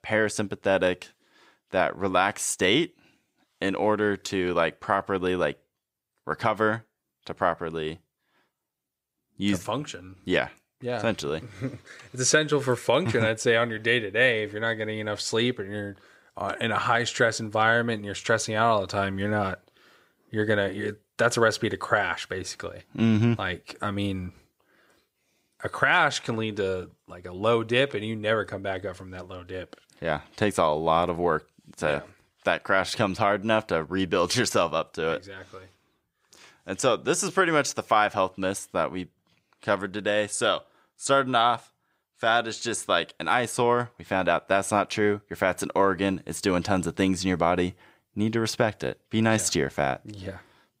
parasympathetic that relaxed state in order to like properly like recover to properly use to function the- yeah yeah essentially it's essential for function i'd say on your day-to-day if you're not getting enough sleep and you're in a high stress environment and you're stressing out all the time you're not you're gonna you that's a recipe to crash basically mm-hmm. like I mean a crash can lead to like a low dip and you never come back up from that low dip yeah it takes a lot of work to yeah. that crash comes hard enough to rebuild yourself up to it exactly and so this is pretty much the five health myths that we covered today so starting off, Fat is just like an eyesore. We found out that's not true. Your fat's an organ. It's doing tons of things in your body. You need to respect it. Be nice yeah. to your fat. Yeah.